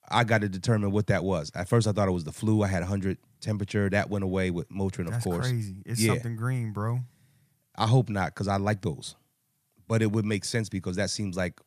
I got to determine what that was. At first, I thought it was the flu. I had 100 temperature. That went away with Motrin, of That's course. That's crazy. It's yeah. something green, bro. I hope not, because I like those. But it would make sense because that seems like